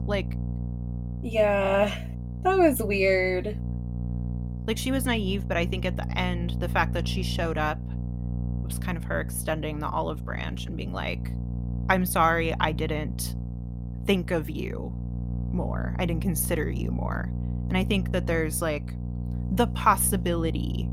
like yeah that was weird like she was naive but i think at the end the fact that she showed up kind of her extending the olive branch and being like i'm sorry i didn't think of you more i didn't consider you more and i think that there's like the possibility